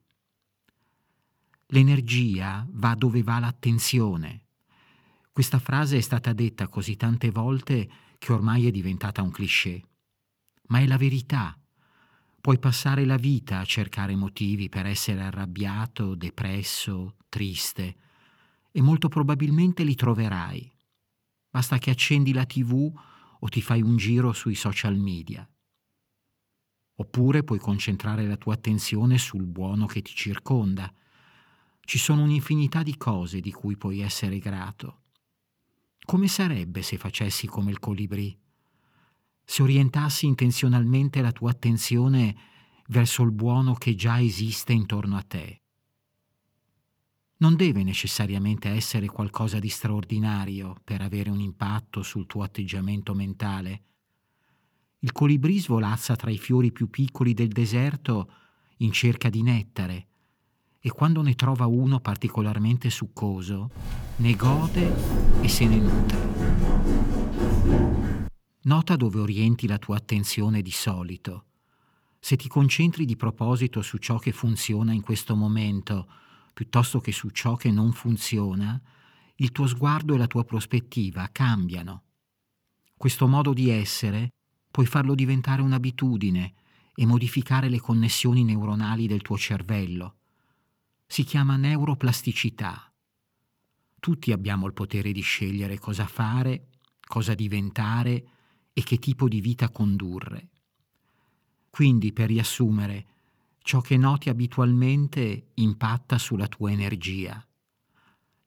L'energia va dove va l'attenzione. Questa frase è stata detta così tante volte che ormai è diventata un cliché. Ma è la verità. Puoi passare la vita a cercare motivi per essere arrabbiato, depresso, triste e molto probabilmente li troverai. Basta che accendi la tv o ti fai un giro sui social media. Oppure puoi concentrare la tua attenzione sul buono che ti circonda. Ci sono un'infinità di cose di cui puoi essere grato. Come sarebbe se facessi come il colibrì, se orientassi intenzionalmente la tua attenzione verso il buono che già esiste intorno a te? Non deve necessariamente essere qualcosa di straordinario per avere un impatto sul tuo atteggiamento mentale. Il colibrì svolazza tra i fiori più piccoli del deserto in cerca di nettare. E quando ne trova uno particolarmente succoso, ne gode e se ne nutre. Nota dove orienti la tua attenzione di solito. Se ti concentri di proposito su ciò che funziona in questo momento, piuttosto che su ciò che non funziona, il tuo sguardo e la tua prospettiva cambiano. Questo modo di essere puoi farlo diventare un'abitudine e modificare le connessioni neuronali del tuo cervello. Si chiama neuroplasticità. Tutti abbiamo il potere di scegliere cosa fare, cosa diventare e che tipo di vita condurre. Quindi, per riassumere, ciò che noti abitualmente impatta sulla tua energia.